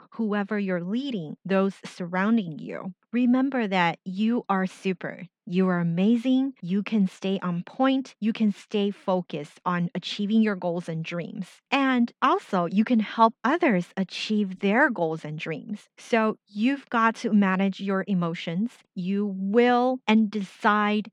whoever you're leading, those surrounding you. Remember that you are super. You are amazing. You can stay on point. You can stay focused on achieving your goals and dreams. And also, you can help others achieve their goals and dreams. So, you've got to manage your emotions. You will and decide